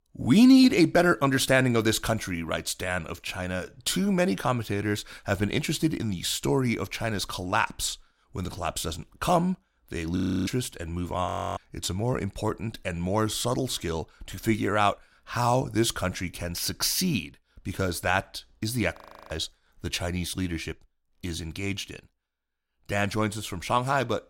We need a better understanding of this country, writes Dan of China. Too many commentators have been interested in the story of China's collapse. When the collapse doesn't come, they lose interest and move on. It's a more important and more subtle skill to figure out. How this country can succeed because that is the exercise the Chinese leadership is engaged in. Dan joins us from Shanghai, but